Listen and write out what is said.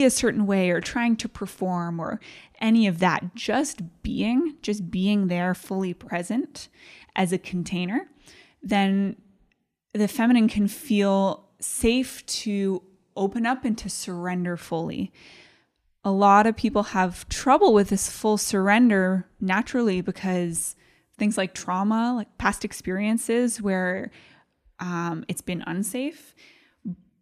a certain way or trying to perform or any of that, just being, just being there fully present as a container, then the feminine can feel safe to open up and to surrender fully. A lot of people have trouble with this full surrender naturally because. Things like trauma, like past experiences where um, it's been unsafe.